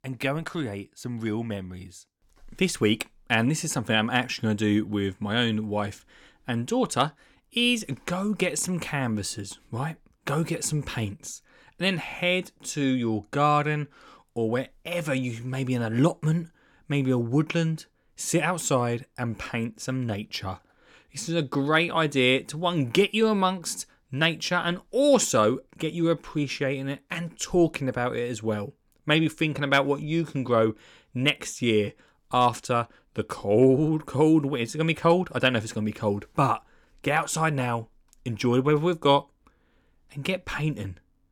and go and create some real memories. This week, and this is something I'm actually going to do with my own wife and daughter, is go get some canvases, right? Go get some paints and then head to your garden or wherever you maybe an allotment, maybe a woodland. Sit outside and paint some nature. This is a great idea to one get you amongst nature and also get you appreciating it and talking about it as well. Maybe thinking about what you can grow next year after the cold. Cold, winter. is it gonna be cold? I don't know if it's gonna be cold, but get outside now enjoy whatever we've got and get painting